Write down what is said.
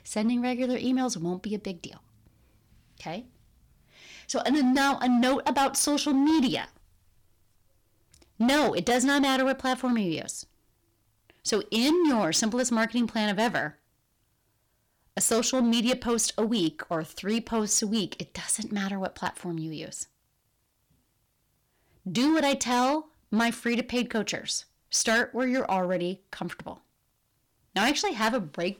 Sending regular emails won't be a big deal. Okay? So, and then now a note about social media. No, it does not matter what platform you use. So, in your simplest marketing plan of ever, a social media post a week or three posts a week, it doesn't matter what platform you use. Do what I tell my free to paid coaches start where you're already comfortable now i actually have a